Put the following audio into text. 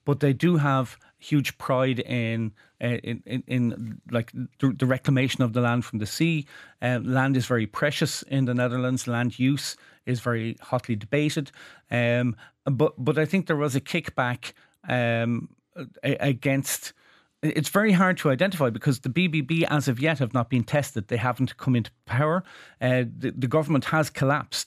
But they do have huge pride in uh, in, in, in like the, the reclamation of the land from the sea. Uh, land is very precious in the Netherlands. Land use is very hotly debated. Um, but but I think there was a kickback um, against. It's very hard to identify because the BBB, as of yet, have not been tested. They haven't come into power. Uh, the, the government has